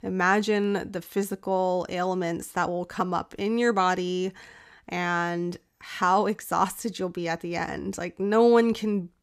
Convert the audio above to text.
Imagine the physical ailments that will come up in your body and how exhausted you'll be at the end. Like, no one can